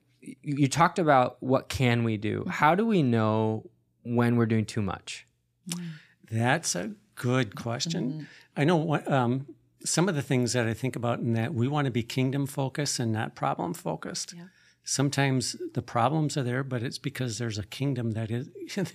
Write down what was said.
you talked about, what can we do? How do we know when we're doing too much? That's a good question. Mm-hmm. I know what, um, some of the things that I think about in that we want to be kingdom focused and not problem focused. Yeah. Sometimes the problems are there, but it's because there's a kingdom that is